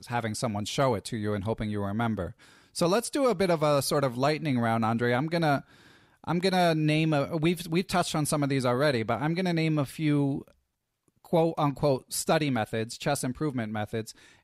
having someone show it to you and hoping you remember so let's do a bit of a sort of lightning round andre i'm going gonna, I'm gonna to name a we've, we've touched on some of these already but i'm going to name a few quote unquote study methods chess improvement methods